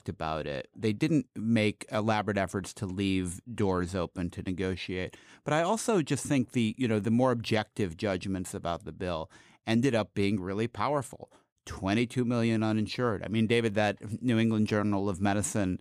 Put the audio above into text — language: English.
about it, they didn't make elaborate efforts to leave doors open to negotiate. But I also just think the you know the more objective judgments about the bill ended up being really powerful. Twenty two million uninsured. I mean, David, that New England Journal of Medicine